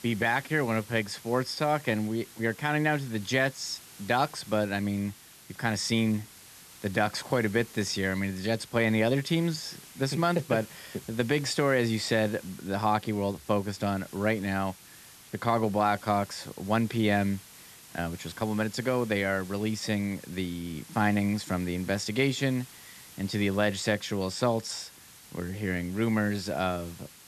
be back here, at Winnipeg Sports Talk. And we, we are counting down to the Jets Ducks, but I mean, you've kind of seen the Ducks quite a bit this year. I mean, did the Jets play any other teams this month, but the big story, as you said, the hockey world focused on right now: Chicago Blackhawks, one PM, uh, which was a couple minutes ago. They are releasing the findings from the investigation into the alleged sexual assaults. We're hearing rumors of